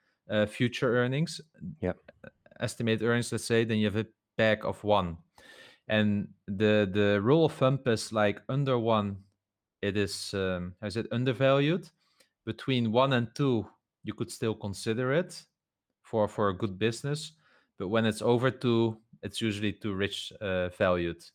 Uh, future earnings, yeah. Estimate earnings. Let's say then you have a pack of one, and the the rule of thumb is like under one, it is as um, it undervalued. Between one and two, you could still consider it for for a good business, but when it's over two it's usually too rich uh, valued